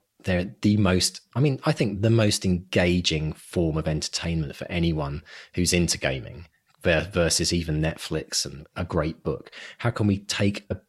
they're the most—I mean, I think the most engaging form of entertainment for anyone who's into gaming ver- versus even Netflix and a great book. How can we take a